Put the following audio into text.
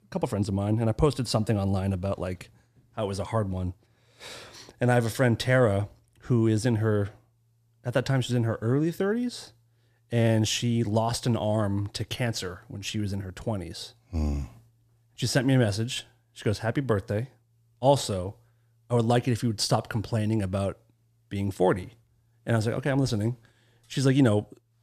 couple friends of mine and I posted something online about like how it was a hard one. And I have a friend Tara who is in her at that time she's in her early thirties and she lost an arm to cancer when she was in her twenties. Mm. She sent me a message. She goes, Happy birthday. Also, I would like it if you would stop complaining about being forty. And I was like, okay, I'm listening. She's like, you know,